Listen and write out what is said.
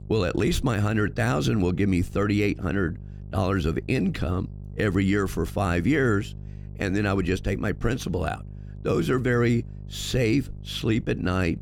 Well, at least my hundred thousand will give me thirty-eight hundred dollars of income. Every year for five years, and then I would just take my principal out. Those are very safe, sleep at night,